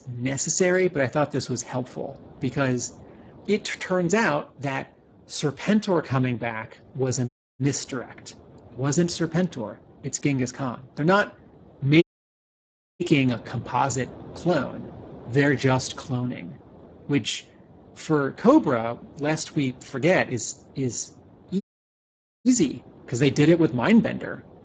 necessary, but I thought this was helpful because it turns out that Serpentor coming back was a misdirect. It wasn't Serpentor? It's Genghis Khan. They're not making a composite clone. They're just cloning, which. For Cobra, lest we forget, is, is easy because they did it with Mindbender.